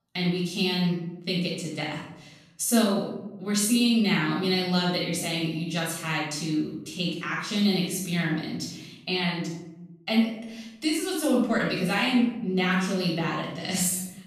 and we can think it to death. So we're seeing now. I mean, I love that you're saying that you just had to take action and experiment, and and this is what's so important because I am naturally bad at this.